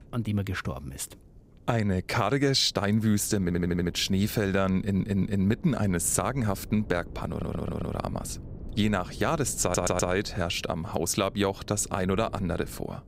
an dem er gestorben ist. Eine karge Steinwüste mit Schneefeldern inmitten eines sagenhaften Bergpanoramas. Je nach Jahreszeit herrscht am Hauslabjoch das ein oder andere vor.